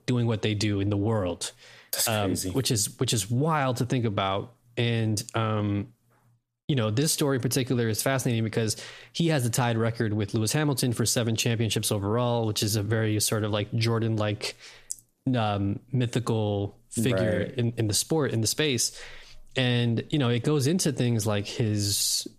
doing what they do in the world. Um, crazy. which is, which is wild to think about. And, um, you know, this story in particular is fascinating because he has a tied record with Lewis Hamilton for seven championships overall, which is a very sort of like Jordan like, um, mythical figure right. in, in the sport, in the space. And, you know, it goes into things like his